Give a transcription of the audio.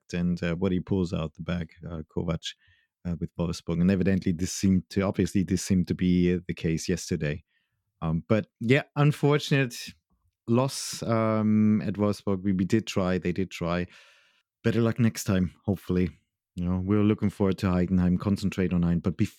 and uh, what he pulls out the back, uh, Kovac. Uh, with Wolfsburg. And evidently this seemed to obviously this seemed to be uh, the case yesterday. Um but yeah, unfortunate loss um at Wolfsburg. We, we did try, they did try. Better luck next time, hopefully. You know, we're looking forward to Heidenheim, concentrate on heiden But